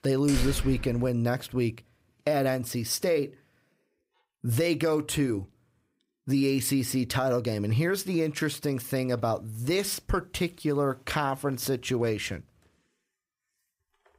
they lose this week and win next week at NC State, they go to the ACC title game. And here's the interesting thing about this particular conference situation